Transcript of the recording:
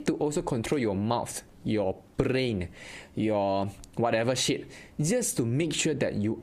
to also control your mouth your brain your whatever shit just to make sure that you